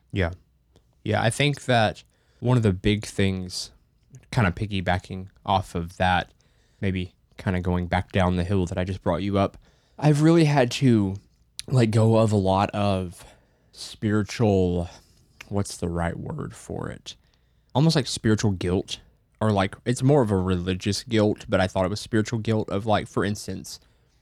Yeah. Yeah, I think that one of the big things, kind of piggybacking off of that, maybe kind of going back down the hill that I just brought you up. I've really had to let go of a lot of spiritual What's the right word for it? Almost like spiritual guilt or like it's more of a religious guilt, but I thought it was spiritual guilt of like for instance,